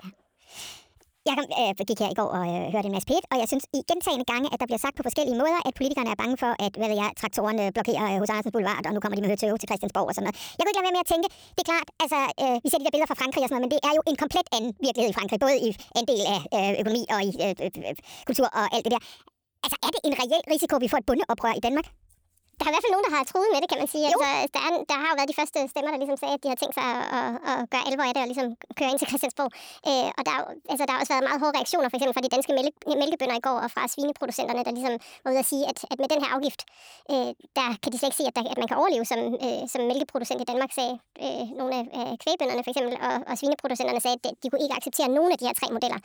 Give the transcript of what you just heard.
Yeah. Jeg kom, øh, gik her i går og øh, hørte en masse pæt, og jeg synes i gentagende gange, at der bliver sagt på forskellige måder, at politikerne er bange for, at hvad ved jeg Andersens øh, blokerer øh, hos Andersens Boulevard, og nu kommer de med højtøjer til Christiansborg og sådan noget. Jeg kunne ikke lade være med at tænke, det er klart. Altså, øh, vi ser de der billeder fra Frankrig og sådan noget, men det er jo en komplet anden virkelighed i Frankrig, både i del af økonomi og i kultur og alt det der. Altså er det en reel risiko, at vi får et bondeoprør i Danmark? Der er i hvert fald nogen, der har troet med det, kan man sige. Altså, jo. Der, er, der har jo været de første stemmer, der ligesom sagde, at de havde tænkt sig at, at, at gøre alvor af det og ligesom køre ind til Christiansborg. Og der, altså, der har også været meget hårde reaktioner, for eksempel fra de danske mælkebønder i går og fra svineproducenterne, der ligesom var ude at sige, at, at med den her afgift, Øh, der kan de slet ikke se, at, der, at man kan overleve, som øh, som mælkeproducent i Danmark sagde. Øh, nogle af kvægbønderne for eksempel, og, og svineproducenterne sagde, at de, de kunne ikke acceptere nogen af de her tre modeller.